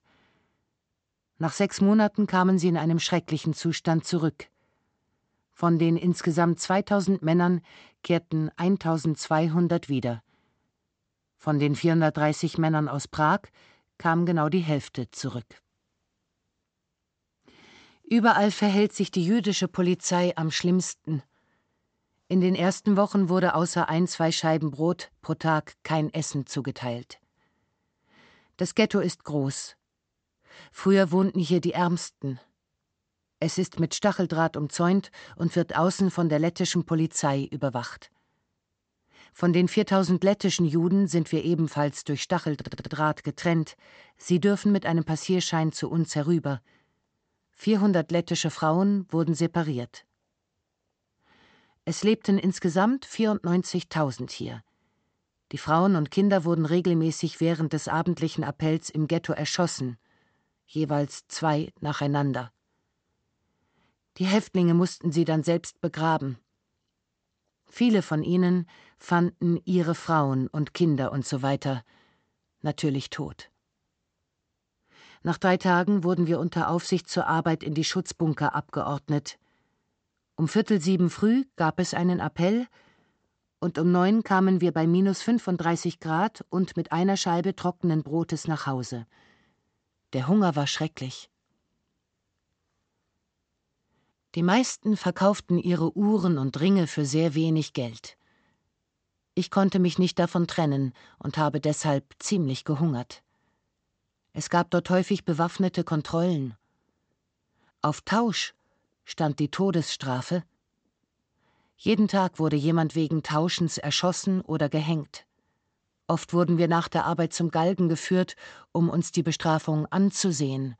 Nach sechs Monaten kamen sie in einem schrecklichen Zustand zurück. Von den insgesamt 2000 Männern kehrten 1200 wieder. Von den 430 Männern aus Prag kam genau die Hälfte zurück. Überall verhält sich die jüdische Polizei am schlimmsten. In den ersten Wochen wurde außer ein, zwei Scheiben Brot pro Tag kein Essen zugeteilt. Das Ghetto ist groß. Früher wohnten hier die Ärmsten. Es ist mit Stacheldraht umzäunt und wird außen von der lettischen Polizei überwacht. Von den 4000 lettischen Juden sind wir ebenfalls durch Stacheldraht getrennt. Sie dürfen mit einem Passierschein zu uns herüber. 400 lettische Frauen wurden separiert. Es lebten insgesamt 94.000 hier. Die Frauen und Kinder wurden regelmäßig während des abendlichen Appells im Ghetto erschossen, jeweils zwei nacheinander. Die Häftlinge mussten sie dann selbst begraben. Viele von ihnen fanden ihre Frauen und Kinder und so weiter natürlich tot. Nach drei Tagen wurden wir unter Aufsicht zur Arbeit in die Schutzbunker abgeordnet. Um Viertel sieben früh gab es einen Appell und um neun kamen wir bei minus 35 Grad und mit einer Scheibe trockenen Brotes nach Hause. Der Hunger war schrecklich. Die meisten verkauften ihre Uhren und Ringe für sehr wenig Geld. Ich konnte mich nicht davon trennen und habe deshalb ziemlich gehungert. Es gab dort häufig bewaffnete Kontrollen. Auf Tausch stand die Todesstrafe. Jeden Tag wurde jemand wegen Tauschens erschossen oder gehängt. Oft wurden wir nach der Arbeit zum Galgen geführt, um uns die Bestrafung anzusehen.